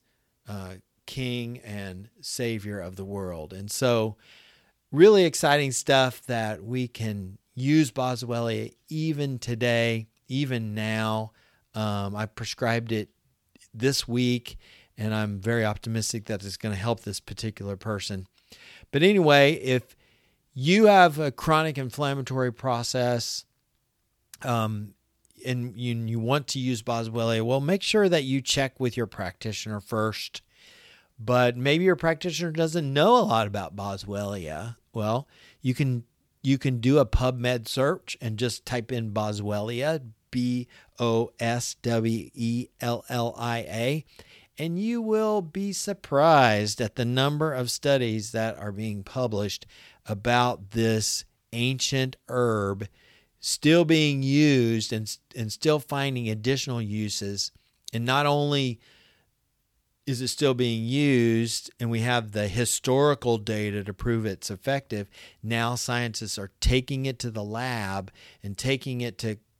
uh, king and savior of the world, and so really exciting stuff that we can use boswellia even today, even now. Um, I prescribed it this week and i'm very optimistic that it's going to help this particular person but anyway if you have a chronic inflammatory process um, and you, you want to use boswellia well make sure that you check with your practitioner first but maybe your practitioner doesn't know a lot about boswellia well you can you can do a pubmed search and just type in boswellia B O S W E L L I A. And you will be surprised at the number of studies that are being published about this ancient herb still being used and, and still finding additional uses. And not only is it still being used and we have the historical data to prove it's effective, now scientists are taking it to the lab and taking it to